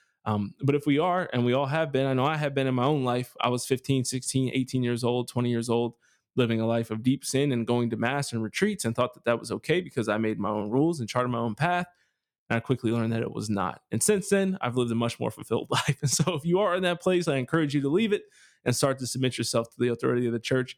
Um, but if we are, and we all have been, I know I have been in my own life, I was 15, 16, 18 years old, 20 years old. Living a life of deep sin and going to mass and retreats and thought that that was okay because I made my own rules and charted my own path, and I quickly learned that it was not. And since then, I've lived a much more fulfilled life. And so, if you are in that place, I encourage you to leave it and start to submit yourself to the authority of the church